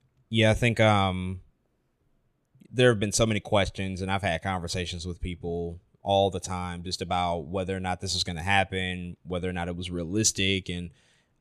Yeah, I think um there have been so many questions and I've had conversations with people all the time just about whether or not this is gonna happen, whether or not it was realistic and